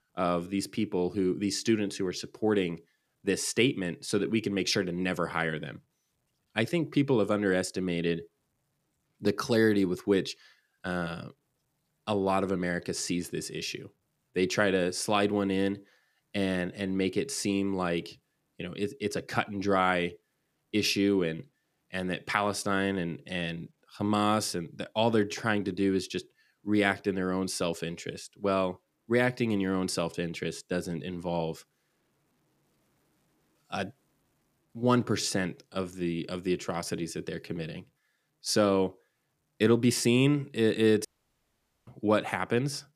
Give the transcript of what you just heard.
of these people who, these students who are supporting this statement, so that we can make sure to never hire them. I think people have underestimated the clarity with which uh, a lot of America sees this issue. They try to slide one in and and make it seem like you know it, it's a cut and dry issue, and and that Palestine and and Hamas and the, all they're trying to do is just. React in their own self interest. Well, reacting in your own self interest doesn't involve a 1% of the, of the atrocities that they're committing. So it'll be seen. It's what happens